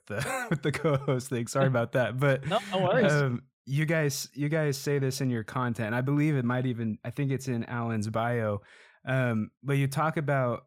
the with the co-host thing sorry about that but no, no worries. Um, you guys you guys say this in your content i believe it might even i think it's in alan's bio um, but you talk about